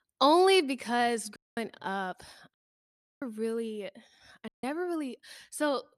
Only because growing up, really, never really so.